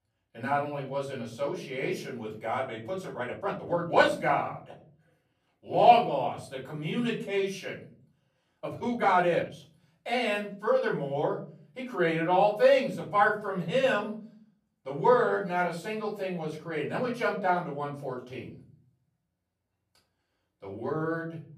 And not only was it in association with God, but he puts it right up front. The Word was God logos the communication of who god is and furthermore he created all things apart from him the word not a single thing was created then we jump down to 114 the word